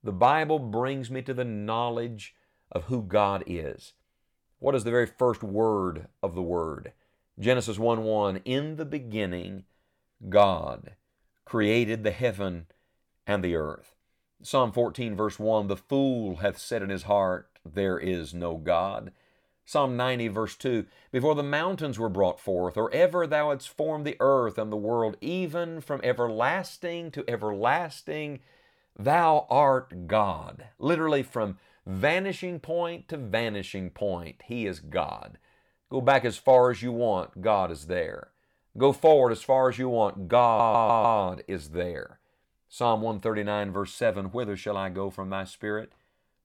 the bible brings me to the knowledge of who god is what is the very first word of the word genesis 1:1 in the beginning god created the heaven and the earth Psalm 14, verse 1, the fool hath said in his heart, There is no God. Psalm 90, verse 2, Before the mountains were brought forth, or ever thou hadst formed the earth and the world, even from everlasting to everlasting, thou art God. Literally, from vanishing point to vanishing point, He is God. Go back as far as you want, God is there. Go forward as far as you want, God is there. Psalm 139, verse 7, Whither shall I go from thy spirit?